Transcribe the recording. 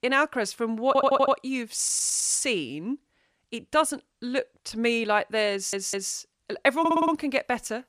in Alcaraz, from what you've seen, it doesn't look to me like there's. Everyone can get better.